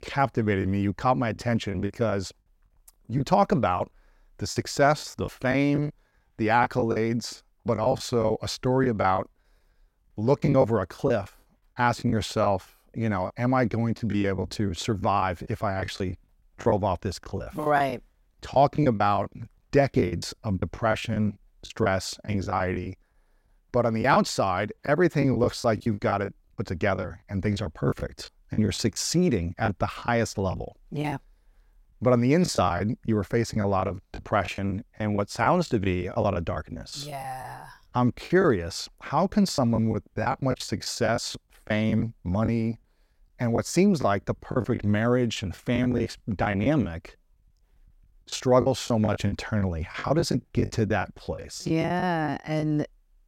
captivated me. You caught my attention because you talk about the success, the fame, the accolades, but also a story about looking over a cliff, asking yourself, you know, am I going to be able to survive if I actually drove off this cliff? Right. Talking about. Decades of depression, stress, anxiety. But on the outside, everything looks like you've got it put together and things are perfect and you're succeeding at the highest level. Yeah. But on the inside, you were facing a lot of depression and what sounds to be a lot of darkness. Yeah. I'm curious how can someone with that much success, fame, money, and what seems like the perfect marriage and family dynamic? Struggle so much internally. How does it get to that place? Yeah. And,